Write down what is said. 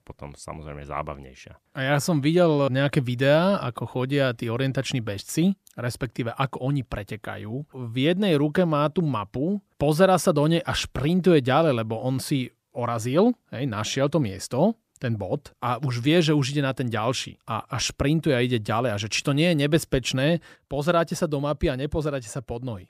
potom samozrejme zábavnejšia. A ja som videl nejaké videá, ako chodia tí orientační bežci, respektíve ako oni pretekajú. V jednej ruke má tú mapu, pozera sa do nej a šprintuje ďalej, lebo on si orazil, hej, našiel to miesto, ten bod a už vie, že už ide na ten ďalší a, a šprintuje a ide ďalej a že či to nie je nebezpečné, pozeráte sa do mapy a nepozeráte sa pod nohy.